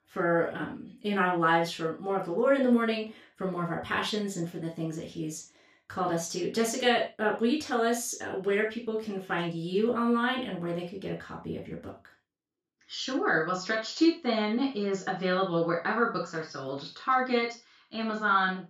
for um, in our lives for more of the Lord in the morning, for more of our passions, and for the things that He's called us to. Jessica, uh, will you tell us where people can find you online and where they could get a copy of your book? Sure. Well, Stretch Too Thin is available wherever books are sold. Target. Amazon,